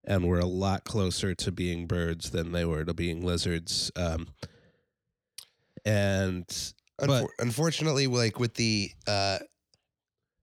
and we're a lot closer to being birds than they were to being lizards um, and Unfor- but, unfortunately like with the